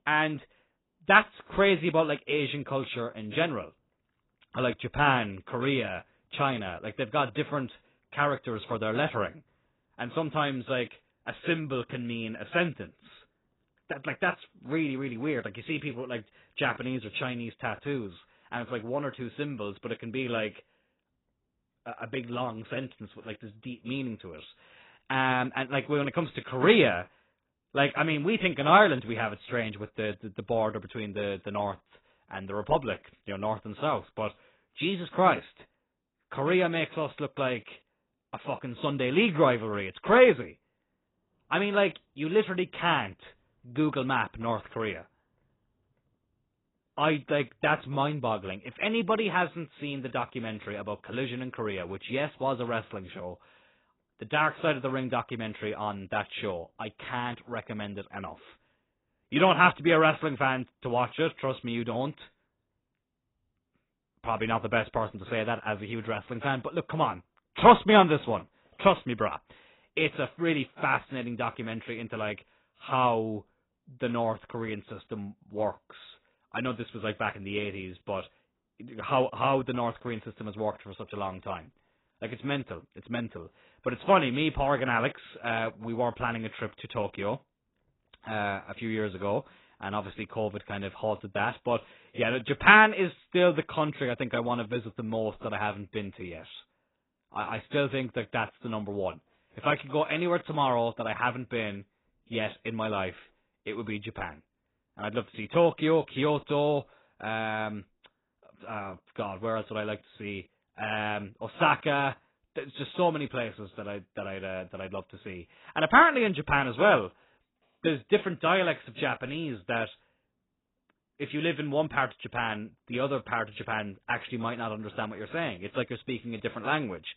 And that's crazy about like Asian culture in general. Like Japan, Korea, China, like they've got different characters for their lettering. And sometimes like a symbol can mean a sentence. That like that's really, really weird. Like you see people with like Japanese or Chinese tattoos and it's like one or two symbols, but it can be like a, a big long sentence with like this deep meaning to it. Um and like when it comes to Korea, like I mean we think in Ireland we have it strange with the, the, the border between the, the North and the Republic, you know, North and South. But Jesus Christ, Korea makes us look like a fucking Sunday League rivalry. It's crazy. I mean, like, you literally can't Google map North Korea. I, like, that's mind boggling. If anybody hasn't seen the documentary about Collision in Korea, which, yes, was a wrestling show, the Dark Side of the Ring documentary on that show, I can't recommend it enough. You don't have to be a wrestling fan to watch it. Trust me, you don't. Probably not the best person to say that as a huge wrestling fan, but look, come on. Trust me on this one. Trust me, brah it's a really fascinating documentary into like how the north korean system works i know this was like back in the 80s but how how the north korean system has worked for such a long time like it's mental it's mental but it's funny me park and alex uh, we were planning a trip to tokyo uh, a few years ago and obviously covid kind of halted that but yeah japan is still the country i think i want to visit the most that i haven't been to yet i i still think that that's the number one if I could go anywhere tomorrow that I haven't been yet in my life, it would be Japan. And I'd love to see Tokyo, Kyoto, um, oh God, where else would I like to see? Um, Osaka? There's just so many places that I, that, I'd, uh, that I'd love to see. And apparently in Japan as well, there's different dialects of Japanese that if you live in one part of Japan, the other part of Japan actually might not understand what you're saying. It's like you're speaking a different language.